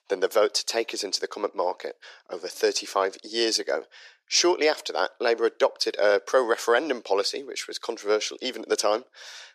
than the vote to take us into the common market over 35 years ago. Shortly after that, Labour adopted a pro referendum policy, which was controversial even at the time,